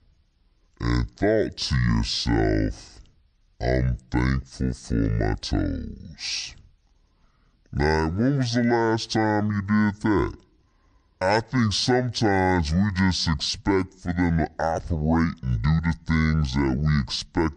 and thought to yourself i'm thankful for my toes now when was the last time you did that i think sometimes we just expect for them to operate and do the things that we